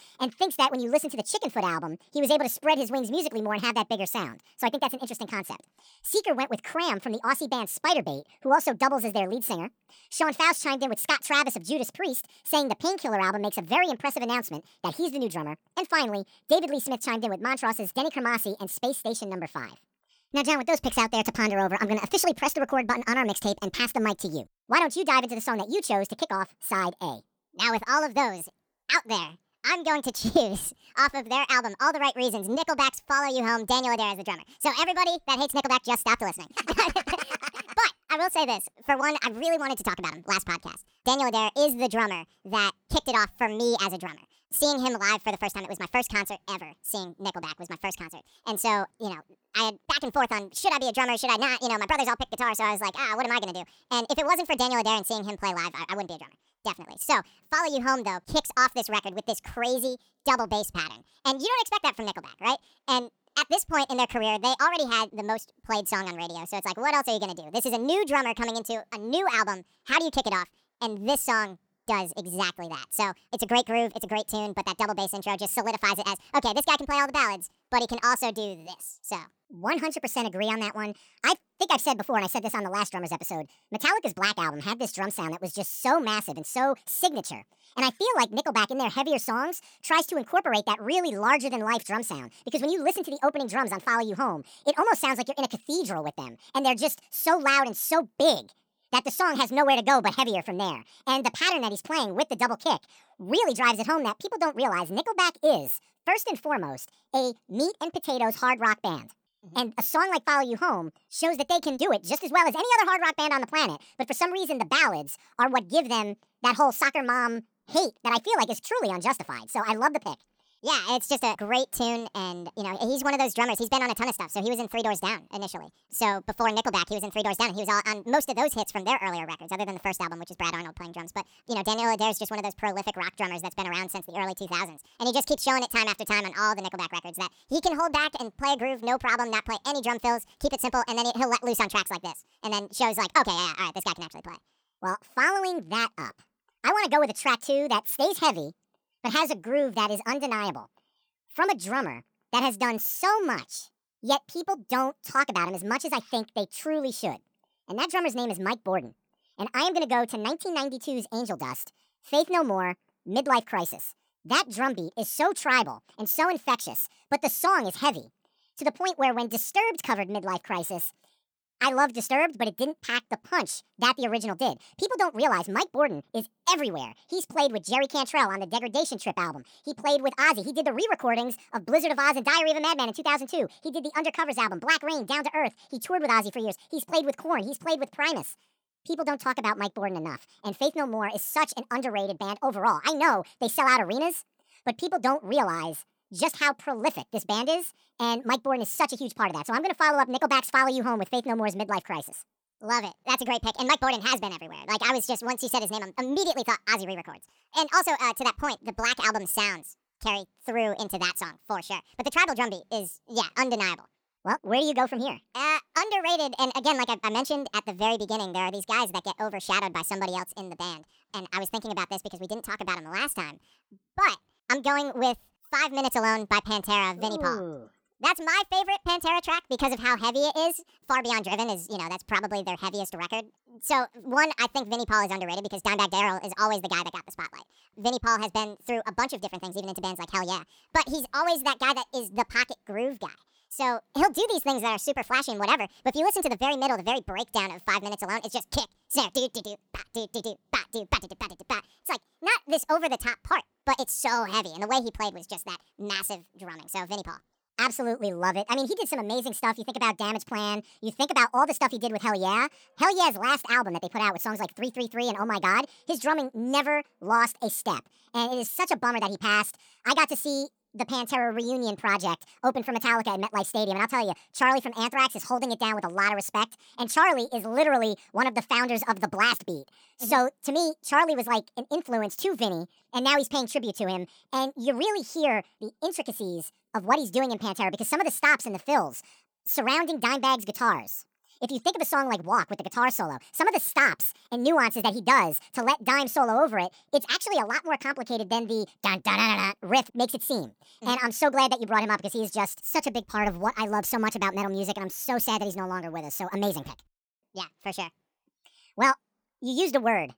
and thinks that when you listen to the chickenfoot album he was able to spread his wings musically more and have that bigger sound so i think that's an interesting concept seeker went with cram from the aussie band spiderbait who also doubles as their lead singer Sean Faust chimed in with Scott Travis of Judas Priest saying the Painkiller album makes a very impressive announcement that he's the new drummer and finally David Lee Smith chimed in with Montrose's Denny Carmassi and Space Station number 5. Now John with those picks out there to ponder over I'm going to officially press the record button on our mixtape and pass the mic to you. Why don't you dive into the song that you chose to kick off side A? Now, with all of those out there, I'm going to choose off of their album, All the Right Reasons Nickelback's Follow You Home, Daniel Adair as the drummer. So, everybody that hates Nickelback just stopped listening. but I will say this for one, I really wanted to talk about him last podcast. Daniel Adair is the drummer that kicked it off for me as a drummer seeing him live for the first time it was my first concert ever seeing nickelback was my first concert and so you know i had back and forth on should i be a drummer should i not you know my brothers all pick guitar so i was like ah what am i going to do and if it wasn't for daniel adair and seeing him play live I-, I wouldn't be a drummer definitely so follow you home though kicks off this record with this crazy double bass pattern and you don't expect that from nickelback right and at this point in their career, they already had the most played song on radio. So it's like, what else are you going to do? This is a new drummer coming into a new album. How do you kick it off? And this song does exactly that. So it's a great groove, it's a great tune, but that double bass intro just solidifies it as okay, this guy can play all the ballads, but he can also do this. So 100% agree on that one. I think I've said before, and I said this on the last drummers episode Metallica's Black album had this drum sound that was just so massive and so signature. And I feel like Nickelback, in their heavier songs, tries to incorporate that really larger than life drum sound. Because when you listen to the opening drums on Follow You Home, it almost sounds like you're in a cathedral with them, and they're just so loud and so big. That the song has nowhere to go but heavier from there. And the pattern that he's playing with the double kick really drives it home that people don't realize Nickelback is, first and foremost, a meat and potatoes hard rock band. Mm-hmm. And a song like Follow You Home shows that they can do it just as well as any other hard rock band on the planet. But for some reason, the ballads are what give them. That whole soccer mom hate that I feel like is truly unjustified. So I love the pick. Yeah, it's just a great tune. And, you know, he's one of those drummers, he's been on a ton of stuff. So he was in Three Doors Down initially so before nickelback he was in three doors down and he was all on most of those hits from their earlier records other than the first album which is brad arnold playing drums but you know daniel adair is just one of those prolific rock drummers that's been around since the early 2000s and he just keeps showing it time after time on all the nickelback records that he can hold back and play a groove no problem not play any drum fills keep it simple and then he'll let loose on tracks like this and then shows like, okay, yeah, yeah, all right, this guy can actually play. Well, following that up, I want to go with a track two that stays heavy, but has a groove that is undeniable from a drummer that has done so much, yet people don't talk about him as much as I think they truly should. And that drummer's name is Mike Borden. And I am going to go to 1992's Angel Dust, Faith No More, Midlife Crisis. That drumbeat is so tribal and so infectious, but the song is heavy to the point where when Disturbed covered Midlife Crisis, I love Disturbed, but it didn't pack the punch that the original did. People don't realize Mike Borden is everywhere he's played with jerry cantrell on the degradation trip album he played with ozzy he did the re-recordings of blizzard of oz and diary of a madman in 2002 he did the undercovers album black rain down to earth he toured with ozzy for years he's played with corn he's played with primus people don't talk about mike borden enough and faith no more is such an underrated band overall i know they sell out arenas but people don't realize just how prolific this band is and mike borden is such a huge part of that so i'm going to follow up nickelback's follow you home with faith no more's midlife crisis love it that's a great pick and mike borden has been everywhere like i was just once you said his name i immediately thought ozzy re-records and also uh, to that point the black album sounds carry through into that song for sure. But the tribal drum beat is, yeah, undeniable. Well, where do you go from here? Uh, underrated. And again, like I, I mentioned at the very beginning, there are these guys that get overshadowed by somebody else in the band. And I was thinking about this because we didn't talk about them last time. But I'm going with Five Minutes Alone by Pantera, Vinnie Ooh. Paul. That's my favorite Pantera track because of how heavy it is. Far Beyond Driven is, you know, that's probably their heaviest record. So, one, I think Vinnie Paul is underrated because Dimebag Daryl is always the guy that got the spotlight. Vinnie Paul has been through a bunch of different things, even into bands like Hell Yeah. But he's always that guy that is the pocket groove guy. So,. He'll do these things that are super flashy and whatever, but if you listen to the very middle, the very breakdown of five minutes alone, it's just kick, snare, do do do, ba do do do, ba do ba do ba, do ba do do ba. It's like not this over the top part, but it's so heavy, and the way he played was just that massive drumming. So Vinny Paul. Absolutely love it. I mean, he did some amazing stuff. You think about Damage Plan, you think about all the stuff he did with Hell Yeah. Hell Yeah's last album that they put out with songs like 333 and Oh My God, his drumming never lost a step. And it is such a bummer that he passed. I got to see the Pantera reunion project open for Metallica and MetLife stadium. And I'll tell you, Charlie from anthrax is holding it down with a lot of respect. And Charlie is literally one of the founders of the blast beat. Mm-hmm. So to me, Charlie was like an influence to Vinny and now he's paying tribute to him. And you really hear the intricacies of what he's doing in Pantera, because some of the stops and the fills surrounding Dimebag's guitars. If you think of a song like Walk with the guitar solo, some of the stops and nuances that he does to let Dime solo over it, it's actually a lot more complicated than the riff makes it seem. Mm-hmm. And I'm so glad that you brought him up because he's just such a big part of what I love so much about metal music and I'm so sad that he's no longer with us. So amazing pick. Yeah, for sure. Well, you used a word